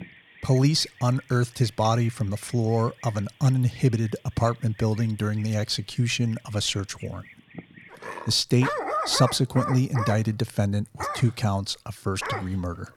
Police unearthed his body from the floor of an uninhibited apartment building during the execution of a search warrant. The state subsequently indicted defendant with two counts of first degree murder.